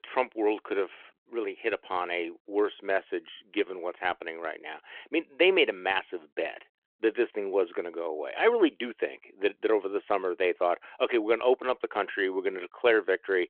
Trump world could have really hit upon a worse message given what's happening right now. I mean, they made a massive bet that this thing was going to go away. I really do think that, that over the summer they thought, okay, we're going to open up the country, we're going to declare victory,